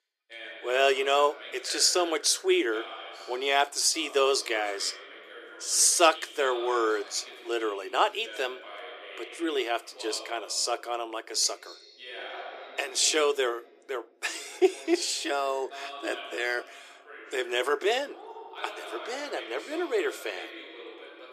Well, you know it's just so much sweeter when you have to see those guys suck their words literally—not eat them, but really have to just kind of suck on them like a sucker—and show their their show that they're they've never been. I've never been. I've never been a Raider fan.